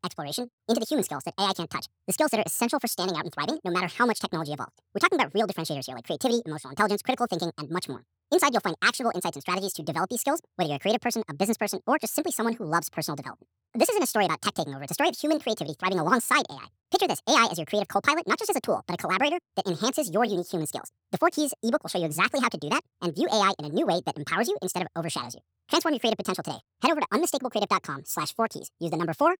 exploration into the human skills that AI can't touch, the skills that are essential for standing out and thriving, no matter how much technology evolves. We're talking about real differentiators here like creativity, emotional intelligence, critical thinking, and much more. Inside, you'll find actionable insights and strategies to develop these skills, whether you're a creative person, a business person, or just simply someone who loves personal development. This isn't a story about tech taking over. It's a story of human creativity thriving alongside AI. Picture this AI as your creative co pilot, not just as a tool, but a collaborator that enhances your unique human skills. The Four Keys eBook will show you exactly how to do that and view AI in a new way that empowers you instead of overshadows you. Transform your creative potential today. Head over to unmistakablecreative.com slash four keys. Use the number four,